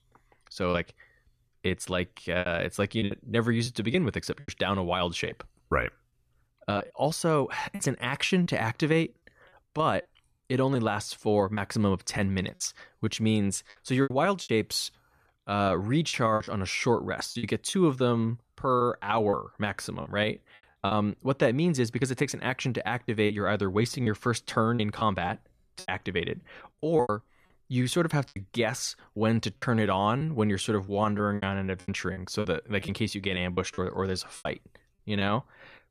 So like it's like uh, it's like you n- never use it to begin with except you're down a wild shape right uh, also it's an action to activate but it only lasts for maximum of 10 minutes which means so your wild shapes uh, recharge on a short rest so you get two of them per hour maximum right um, what that means is because it takes an action to activate you're either wasting your first turn in combat to activate it or you sort of have to guess when to turn it on when you 're sort of wandering around and adventuring so that like in case you get ambushed or or there 's a fight you know,